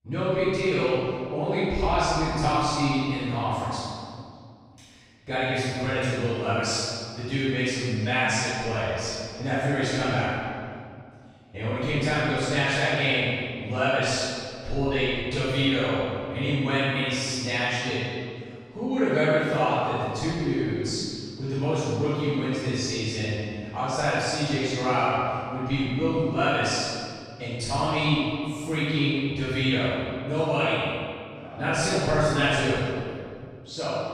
No big deal. Only possibly the top seed in the conference. Got to give some credit to Will Levis. The dude made some massive plays in that furious comeback. And when it came time to go snatch that game, Levis pulled a DeVito and he went and he snatched it. Who would have ever thought that the two dudes with the most rookie wins this season outside of CJ Stroud would be Will Levis? And Tommy freaking DeVito. Nobody. Not a single person. That's who. So,